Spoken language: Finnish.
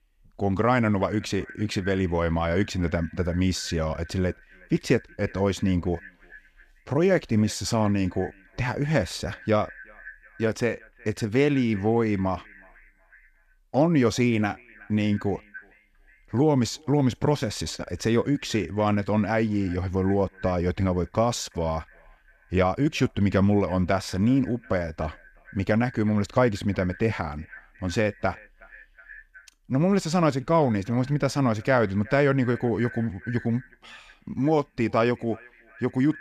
kun on grainannu yksi, yksi velivoimaa ja yksin tätä, tätä missioa, et sille, et vitsi, et, et ois niinku projekti, missä saa niinku tehdä yhdessä. Ja, ja se että se velivoima on jo siinä niinku, luomis, luomisprosessissa, että se ei ole yksi, vaan että on äijiä, joihin voi luottaa, joiden voi kasvaa. Ja yksi juttu, mikä mulle on tässä niin upeeta, mikä näkyy mun mielestä kaikissa, mitä me tehdään, on se, että No mun mielestä sanoisin kauniisti, mä mielestä, mitä sanoisi käytetty, mutta tämä ei ole niinku joku, joku, joku, muotti tai joku, joku